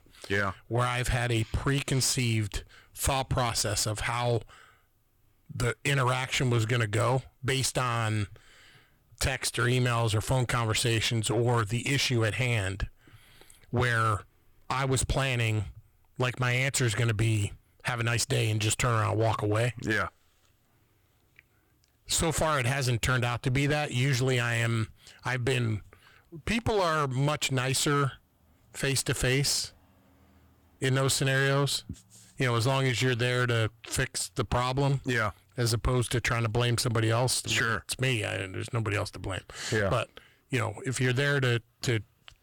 Yeah, where I've had a preconceived thought process of how the interaction was going to go based on text or emails or phone conversations or the issue at hand where i was planning like my answer is going to be have a nice day and just turn around and walk away yeah so far it hasn't turned out to be that usually i am i've been people are much nicer face to face in those scenarios you know as long as you're there to fix the problem yeah as opposed to trying to blame somebody else, sure, it's me. I there's nobody else to blame. Yeah. but you know, if you're there to to